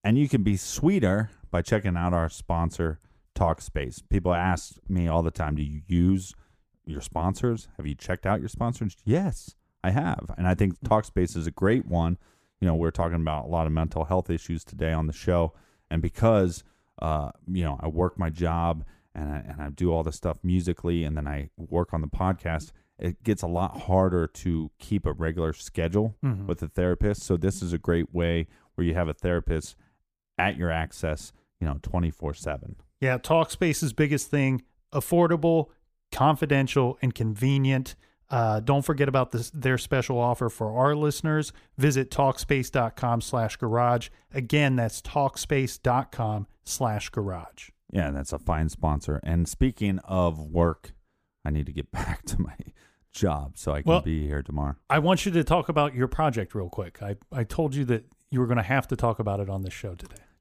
And you can be sweeter by checking out our sponsor, Talkspace. People ask me all the time, do you use. Your sponsors? Have you checked out your sponsors? Yes, I have, and I think Talkspace is a great one. You know, we're talking about a lot of mental health issues today on the show, and because uh, you know, I work my job and I, and I do all this stuff musically, and then I work on the podcast. It gets a lot harder to keep a regular schedule mm-hmm. with a therapist. So this is a great way where you have a therapist at your access, you know, twenty four seven. Yeah, is biggest thing affordable confidential and convenient uh don't forget about this their special offer for our listeners visit talkspace.com/garage again that's talkspace.com/garage yeah that's a fine sponsor and speaking of work i need to get back to my job so i can well, be here tomorrow i want you to talk about your project real quick i i told you that you were going to have to talk about it on this show today